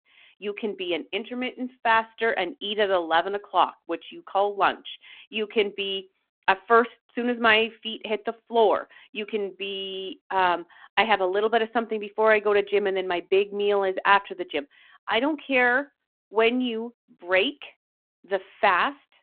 you can be an intermittent faster and eat at 11 o'clock which you call lunch you can be a first soon as my feet hit the floor you can be um, i have a little bit of something before i go to gym and then my big meal is after the gym i don't care when you break the fast